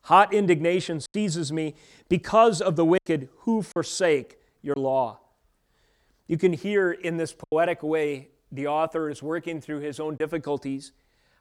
Hot indignation seizes me because of the wicked who forsake your law. You can hear in this poetic way the author is working through his own difficulties,